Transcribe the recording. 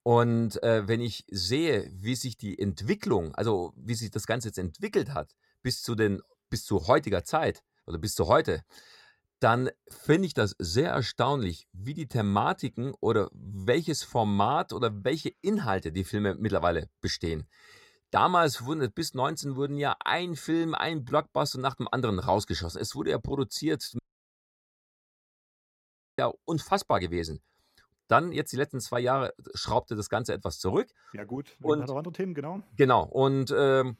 Und äh, wenn ich sehe, wie sich die Entwicklung, also wie sich das Ganze jetzt entwickelt hat, bis zu, den, bis zu heutiger Zeit oder bis zu heute, dann finde ich das sehr erstaunlich wie die Thematiken oder welches Format oder welche Inhalte die Filme mittlerweile bestehen. Damals wurden bis 19 wurden ja ein Film ein Blockbuster nach dem anderen rausgeschossen. Es wurde ja produziert ja unfassbar gewesen. Dann jetzt die letzten zwei Jahre schraubte das Ganze etwas zurück. Ja gut, dann und, dann hat er andere Themen genau. Genau und